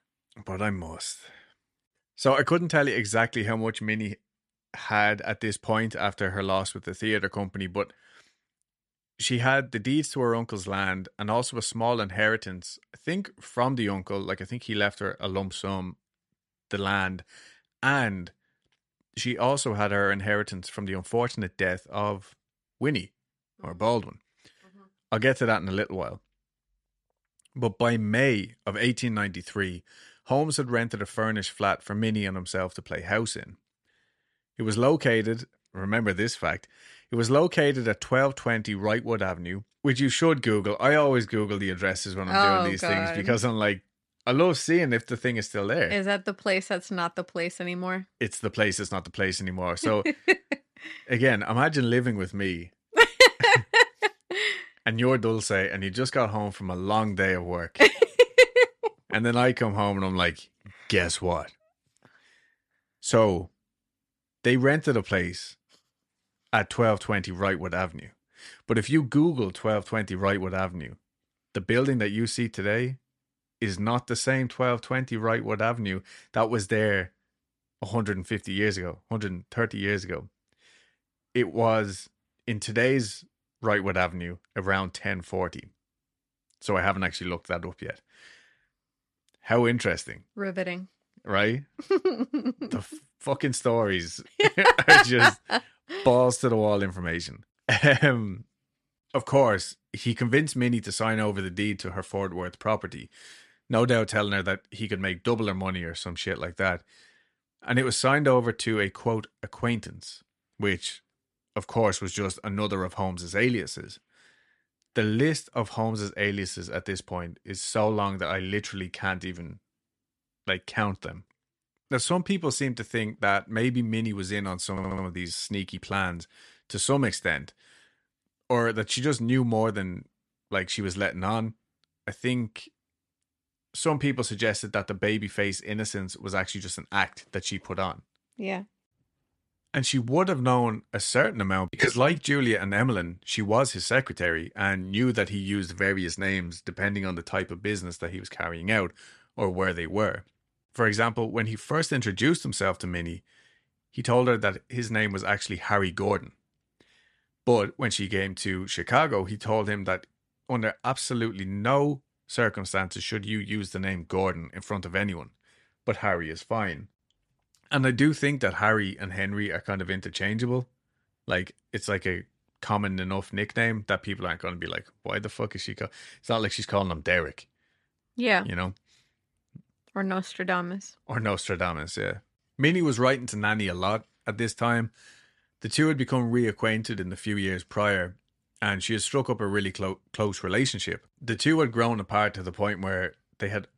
But I must. So I couldn't tell you exactly how much Minnie had at this point after her loss with the theatre company, but she had the deeds to her uncle's land and also a small inheritance. I think from the uncle, like I think he left her a lump sum, the land, and she also had her inheritance from the unfortunate death of. Winnie or Baldwin. Mm-hmm. I'll get to that in a little while. But by May of 1893, Holmes had rented a furnished flat for Minnie and himself to play house in. It was located, remember this fact, it was located at 1220 Wrightwood Avenue, which you should Google. I always Google the addresses when I'm oh, doing these God. things because I'm like, I love seeing if the thing is still there. Is that the place that's not the place anymore? It's the place that's not the place anymore. So. Again, imagine living with me and your Dulce and you just got home from a long day of work. and then I come home and I'm like, guess what? So they rented a place at 1220 Wrightwood Avenue. But if you Google 1220 Wrightwood Avenue, the building that you see today is not the same 1220 Wrightwood Avenue that was there 150 years ago, 130 years ago. It was in today's Wrightwood Avenue around ten forty, so I haven't actually looked that up yet. How interesting! Riveting, right? the f- fucking stories are just balls to the wall information. um, of course, he convinced Minnie to sign over the deed to her Fort Worth property, no doubt telling her that he could make double her money or some shit like that. And it was signed over to a quote acquaintance, which of course was just another of Holmes's aliases. The list of Holmes's aliases at this point is so long that I literally can't even like count them. Now some people seem to think that maybe Minnie was in on some of these sneaky plans to some extent or that she just knew more than like she was letting on. I think some people suggested that the baby-face innocence was actually just an act that she put on. Yeah. And she would have known a certain amount because like Julia and Emmeline, she was his secretary and knew that he used various names depending on the type of business that he was carrying out or where they were. For example, when he first introduced himself to Minnie, he told her that his name was actually Harry Gordon. But when she came to Chicago, he told him that under absolutely no circumstances should you use the name Gordon in front of anyone, but Harry is fine. And I do think that Harry and Henry are kind of interchangeable. Like it's like a common enough nickname that people aren't going to be like, "Why the fuck is she called?" It's not like she's calling them Derek. Yeah, you know, or Nostradamus. Or Nostradamus. Yeah, Minnie was writing to Nanny a lot at this time. The two had become reacquainted in the few years prior, and she had struck up a really clo- close relationship. The two had grown apart to the point where. They had